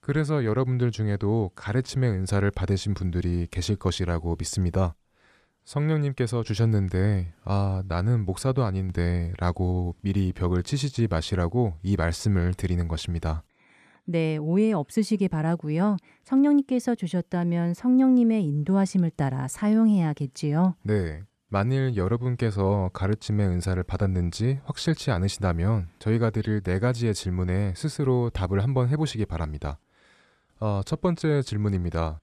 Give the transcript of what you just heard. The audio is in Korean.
그래서 여러분들 중에도 가르침의 은사를 받으신 분들이 계실 것이라고 믿습니다. 성령님께서 주셨는데, 아, 나는 목사도 아닌데, 라고 미리 벽을 치시지 마시라고 이 말씀을 드리는 것입니다. 네 오해 없으시기 바라고요. 성령님께서 주셨다면 성령님의 인도하심을 따라 사용해야겠지요. 네, 만일 여러분께서 가르침의 은사를 받았는지 확실치 않으신다면 저희가 드릴 네 가지의 질문에 스스로 답을 한번 해보시기 바랍니다. 아, 첫 번째 질문입니다.